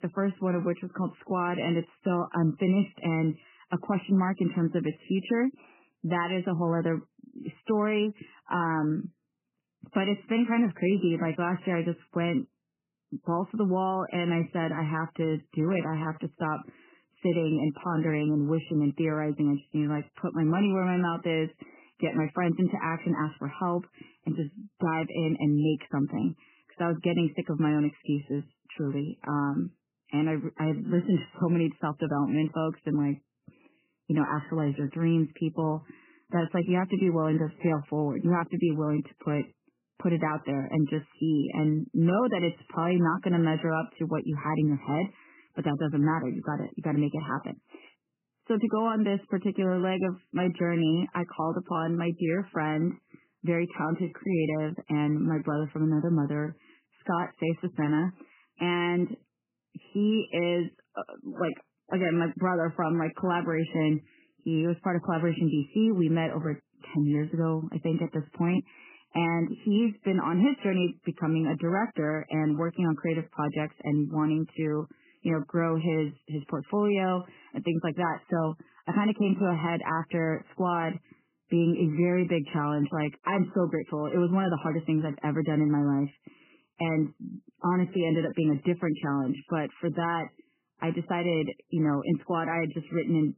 the first one of which was called squad and it's still unfinished and a question mark in terms of its future that is a whole other story um, but it's been kind of crazy like last year i just went balls to the wall and i said i have to do it i have to stop sitting and pondering and wishing and theorizing i just need to like put my money where my mouth is get my friends into action ask for help and just dive in and make something because i was getting sick of my own excuses truly um, and i i listened to so many self-development folks and like you know actualize your dreams people that it's like you have to be willing to fail forward you have to be willing to put put it out there and just see and know that it's probably not going to measure up to what you had in your head but that doesn't matter you got to you got to make it happen. So to go on this particular leg of my journey, I called upon my dear friend, very talented creative and my brother from another mother, Scott Saysathena, and he is like again my brother from like collaboration, he was part of collaboration DC, we met over 10 years ago I think at this point and he's been on his journey becoming a director and working on creative projects and wanting to you know grow his his portfolio and things like that so I kind of came to a head after squad being a very big challenge like I'm so grateful it was one of the hardest things I've ever done in my life and honestly ended up being a different challenge but for that I decided you know in squad I had just written in